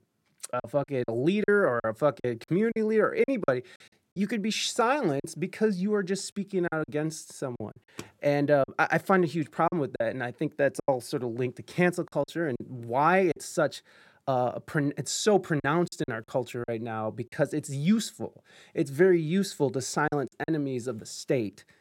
a fucking a, a, a, a, a, a leader or a fucking community leader or anybody you could be sh- silenced because you are just speaking out against someone and uh, I-, I find a huge problem with that and i think that's all sort of linked to cancel culture and why it's such uh, a pro- it's so pronounced in our culture right now because it's useful it's very useful to silence enemies of the state